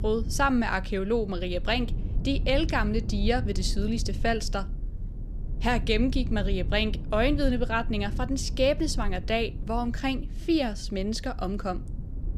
sammen med arkeolog Maria Brink de elgamle diger ved det sydligste Falster. Her gennemgik Maria Brink øjenvidneberetninger fra den skæbnesvangre dag, hvor omkring 80 mennesker omkom.